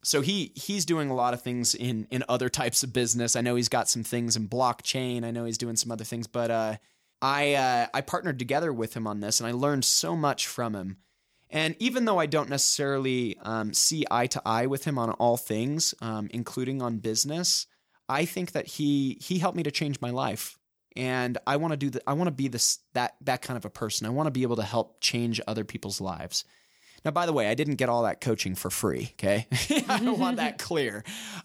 So he he's doing a lot of things in in other types of business. I know he's got some things in blockchain. I know he's doing some other things. But uh, I uh, I partnered together with him on this, and I learned so much from him and even though i don't necessarily um, see eye to eye with him on all things um, including on business i think that he, he helped me to change my life and i want to do the, i want to be this, that, that kind of a person i want to be able to help change other people's lives now by the way i didn't get all that coaching for free okay i don't want that clear